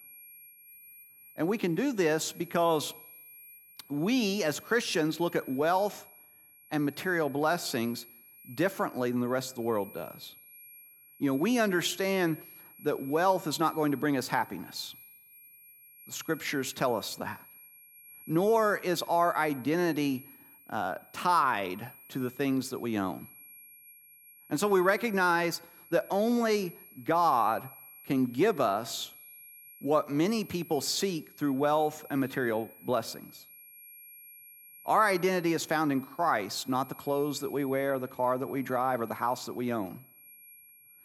And we can do this because we, as Christians, look at wealth and material blessings differently than the rest of the world does. You know, we understand that wealth is not going to bring us happiness the scriptures tell us that nor is our identity uh, tied to the things that we own and so we recognize that only god can give us what many people seek through wealth and material blessings our identity is found in christ not the clothes that we wear the car that we drive or the house that we own